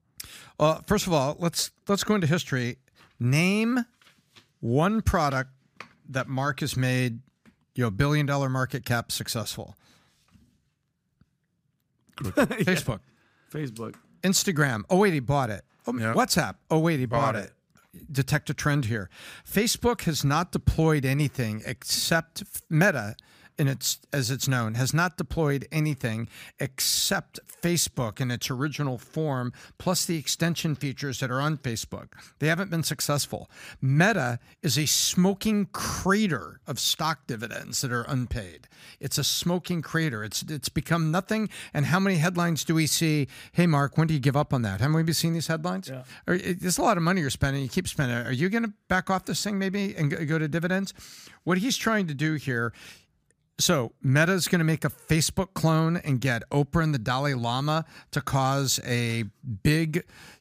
Uh, first of all, let's, let's go into history. Name one product that Mark has made your know, billion-dollar market cap successful. Facebook. Facebook. yeah. Instagram. Oh, wait, he bought it. Oh, yeah. WhatsApp! Oh, wait, he bought, bought it. it. Detect a trend here. Facebook has not deployed anything except Meta. In its as it's known, has not deployed anything except Facebook in its original form, plus the extension features that are on Facebook. They haven't been successful. Meta is a smoking crater of stock dividends that are unpaid. It's a smoking crater. It's it's become nothing. And how many headlines do we see? Hey, Mark, when do you give up on that? Haven't we seen these headlines? Yeah. There's a lot of money you're spending. You keep spending. It. Are you going to back off this thing maybe and go to dividends? What he's trying to do here. So Meta is going to make a Facebook clone and get Oprah and the Dalai Lama to cause a big,